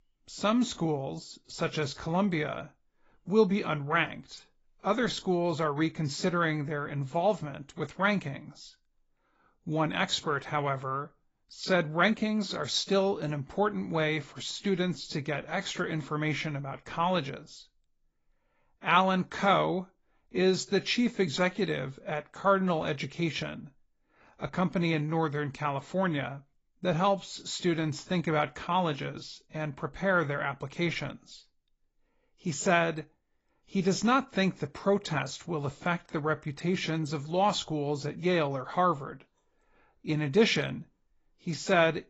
some schools, such as Columbia, Will be unranked. Other schools are reconsidering their involvement with rankings. One expert, however, said rankings are still an important way for students to get extra information about colleges. Alan Coe is the chief executive at Cardinal Education, a company in Northern California that helps students think about colleges and prepare their applications. He said he does not think the protest will affect the reputations of law schools at yale or harvard in addition he said